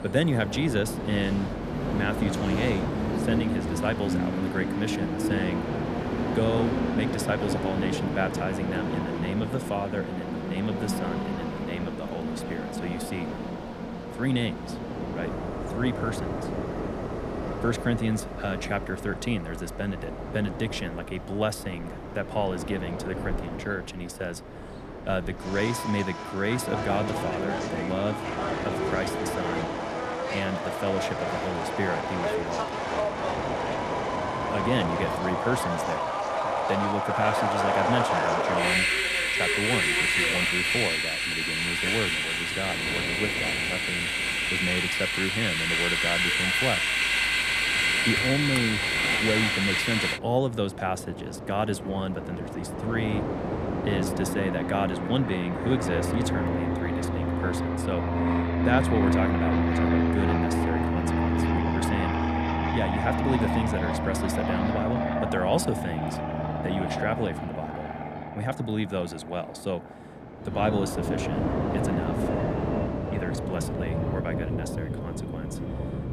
But then you have Jesus in Matthew 28 sending his disciples out on the great commission saying, "Go, make disciples of all nations, baptizing them in the name of the Father and in the name of the Son and in the name of the Holy Spirit." So you see three names, right? Three persons. 1 corinthians uh, chapter 13 there's this bened- benediction like a blessing that paul is giving to the corinthian church and he says uh, the grace may the grace of god the father the love of christ the son and the fellowship of the holy spirit be with you all again you get three persons there mm-hmm. then you look to passages like i've mentioned about john chapter 1 verses 1 through 4 that in the beginning was the word and the word was god and the word was with god and nothing was made except through him and the word of god became flesh the only way you can make sense of all of those passages god is one but then there's these three is to say that god is one being who exists eternally in three distinct persons so that's what we're talking about when we're talking about good and necessary consequence we, we're saying yeah you have to believe the things that are expressly set down in the bible but there are also things that you extrapolate from the bible mm-hmm. and we have to believe those as well so the bible is sufficient it's enough either explicitly or by good and necessary consequence